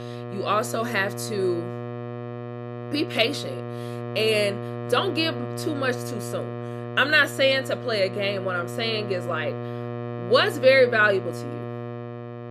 You also have to be patient and don't give too much too soon. I'm not saying to play a game. What I'm saying is, like, what's very valuable to you?